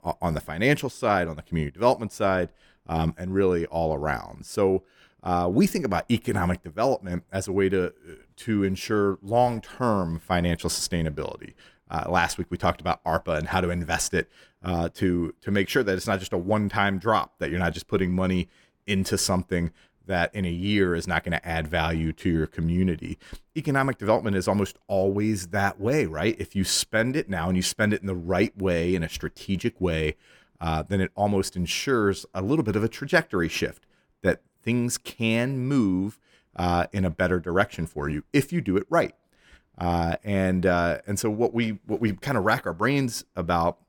on the financial side, on the community development side. Um, and really, all around. So uh, we think about economic development as a way to to ensure long-term financial sustainability. Uh, last week we talked about ARPA and how to invest it uh, to to make sure that it's not just a one-time drop. That you're not just putting money into something that in a year is not going to add value to your community. Economic development is almost always that way, right? If you spend it now and you spend it in the right way, in a strategic way. Uh, then it almost ensures a little bit of a trajectory shift that things can move uh, in a better direction for you if you do it right. Uh, and uh, and so what we what we kind of rack our brains about